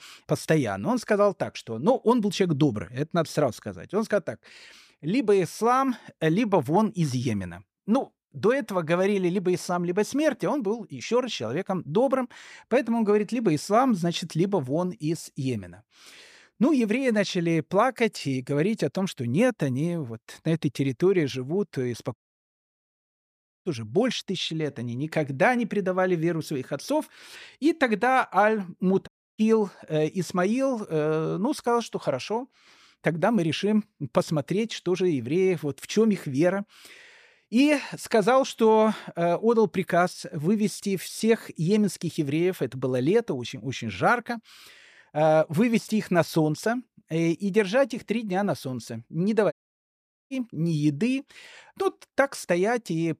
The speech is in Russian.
постоянно. Он сказал так, что ну, он был человек добрый, это надо сразу сказать. Он сказал так: либо ислам, либо вон из Йемена. Ну, до этого говорили либо ислам, либо смерть, а он был еще раз человеком добрым. Поэтому он говорит: либо ислам, значит, либо вон из Йемена. Ну, евреи начали плакать и говорить о том, что нет, они вот на этой территории живут испокон уже, больше тысячи лет они никогда не предавали веру своих отцов. И тогда Аль Мутавакил э, Исмаил, э, ну, сказал, что хорошо, тогда мы решим посмотреть, что же евреев, вот в чем их вера. И сказал, что э, отдал приказ вывести всех еменских евреев. Это было лето, очень-очень жарко вывести их на солнце и держать их три дня на солнце, не давать ни еды. Но так стоять и